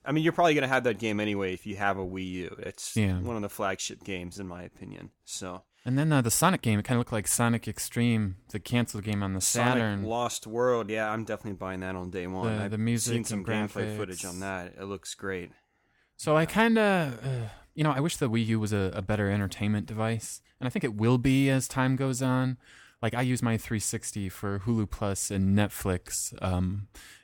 I mean, you're probably going to have that game anyway if you have a Wii U. It's yeah. one of the flagship games, in my opinion. So, And then uh, the Sonic game, it kind of looked like Sonic Extreme, the canceled game on the Sonic Saturn. Lost World, yeah, I'm definitely buying that on day one. The, I've the music seen some gameplay graphics. footage on that. It looks great. So yeah. I kind of, uh, you know, I wish the Wii U was a, a better entertainment device. And I think it will be as time goes on. Like, I use my 360 for Hulu Plus and Netflix um,